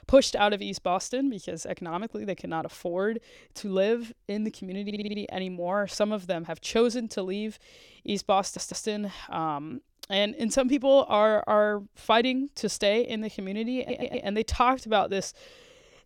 pushed out of East Boston because economically they cannot afford to live in the community anymore. Some of them have chosen to leave East Boston. Um, and, and some people are, are fighting to stay in the community. and they talked about this